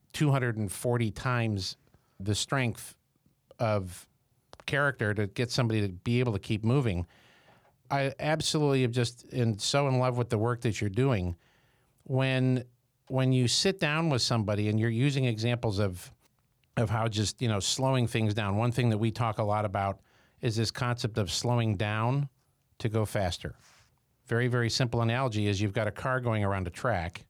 240 times the strength of character to get somebody to be able to keep moving. i absolutely just am just so in love with the work that you're doing when when you sit down with somebody and you're using examples of of how just, you know, slowing things down, one thing that we talk a lot about is this concept of slowing down to go faster. Very very simple analogy is you've got a car going around a track.